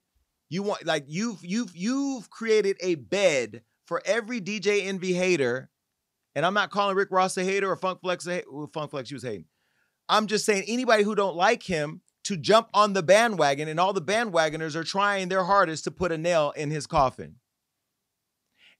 you want like you've you you've created a bed for every DJ Envy hater, and I'm not calling Rick Ross a hater or Funk Flex, a Funk Flex, he was hating. I'm just saying anybody who don't like him to jump on the bandwagon, and all the bandwagoners are trying their hardest to put a nail in his coffin.